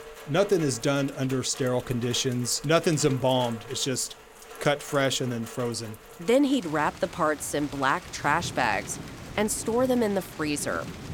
Nothing is done under sterile conditions. Nothing's embalmed. It's just cut fresh and then frozen. Then he'd wrap the parts in black trash bags and store them in the freezer